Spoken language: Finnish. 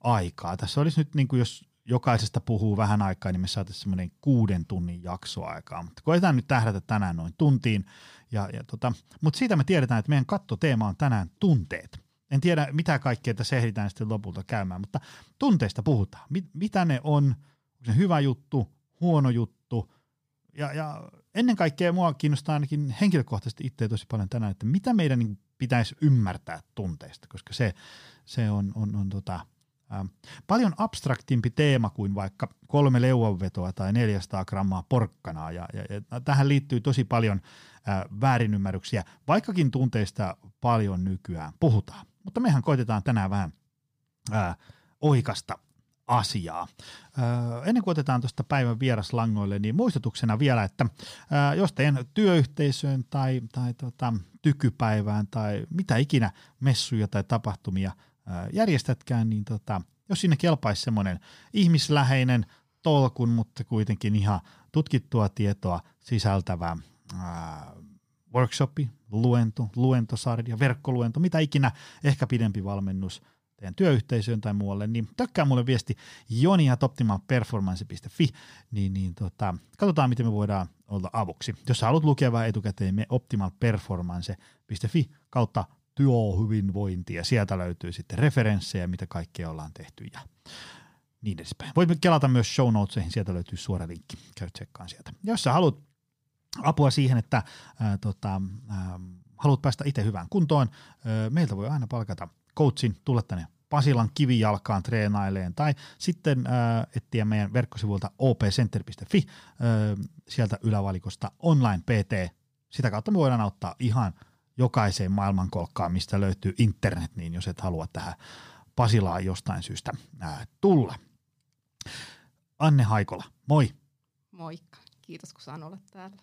aikaa. Tässä olisi nyt niin kuin jos jokaisesta puhuu vähän aikaa, niin me saataisiin semmoinen kuuden tunnin jaksoaikaa. Mutta Koetaan nyt tähdätä tänään noin tuntiin. Ja, ja, tota, mutta siitä me tiedetään, että meidän kattoteema on tänään tunteet. En tiedä mitä kaikkea tässä ehditään sitten lopulta käymään, mutta tunteista puhutaan. Mitä ne on? on se hyvä juttu, huono juttu ja... ja Ennen kaikkea minua kiinnostaa ainakin henkilökohtaisesti itse tosi paljon tänään, että mitä meidän pitäisi ymmärtää tunteista, koska se, se on, on, on tota, ä, paljon abstraktimpi teema kuin vaikka kolme leuanvetoa tai 400 grammaa porkkanaa. Ja, ja, ja tähän liittyy tosi paljon ä, väärinymmärryksiä, vaikkakin tunteista paljon nykyään puhutaan. Mutta mehän koitetaan tänään vähän ä, oikasta asiaa. Ö, ennen kuin otetaan tuosta päivän vieraslangoille, niin muistutuksena vielä, että ö, jos teidän työyhteisöön tai, tai tota, tykypäivään tai mitä ikinä messuja tai tapahtumia ö, järjestätkään, niin tota, jos sinne kelpaisi semmoinen ihmisläheinen tolkun, mutta kuitenkin ihan tutkittua tietoa sisältävä workshopi, luento, luentosarja, verkkoluento, mitä ikinä, ehkä pidempi valmennus, teidän työyhteisöön tai muualle, niin tykkää mulle viesti joniatoptimalperformance.fi niin, niin tota, katsotaan, miten me voidaan olla avuksi. Jos sä haluat lukea vain etukäteen, me optimalperformance.fi kautta työhyvinvointi ja sieltä löytyy sitten referenssejä, mitä kaikkea ollaan tehty ja niin edespäin. Voit kelata myös show notesihin, sieltä löytyy suora linkki, käy tsekkaan sieltä. Ja jos sä haluat apua siihen, että äh, tota, äh, haluat päästä itse hyvään kuntoon, äh, meiltä voi aina palkata coachin tulla tänne Pasilan kivijalkaan treenaileen tai sitten äh, etsiä meidän verkkosivuilta opcenter.fi äh, sieltä ylävalikosta online pt. Sitä kautta me voidaan auttaa ihan jokaiseen maailmankolkkaan, mistä löytyy internet, niin jos et halua tähän Pasilaan jostain syystä äh, tulla. Anne Haikola, moi. Moikka, kiitos kun saan olla